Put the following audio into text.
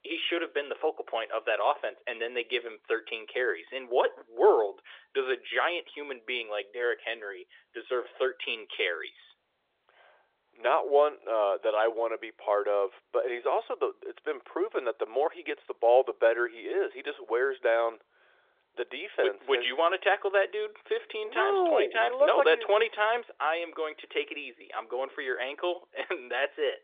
he should have been the focal point of that offense and then they give him 13 carries. In what world does a giant human being like Derrick Henry deserve 13 carries? not one uh, that i want to be part of but he's also the it's been proven that the more he gets the ball the better he is he just wears down the defense w- would and you want to tackle that dude 15 no, times 20 times no like that he's... 20 times i am going to take it easy i'm going for your ankle and that's it